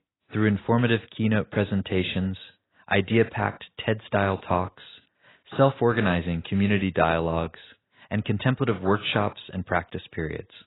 through informative keynote presentations, idea packed TED style talks, self organizing community dialogues, and contemplative workshops and practice periods.